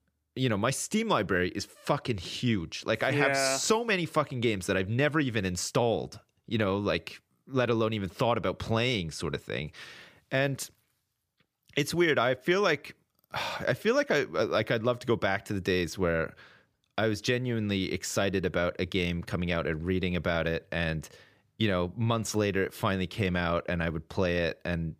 you know, my Steam library is fucking huge. Like I yeah. have so many fucking games that I've never even installed, you know, like let alone even thought about playing sort of thing. And it's weird. I feel like I feel like I like I'd love to go back to the days where I was genuinely excited about a game coming out and reading about it. And, you know, months later it finally came out and I would play it and,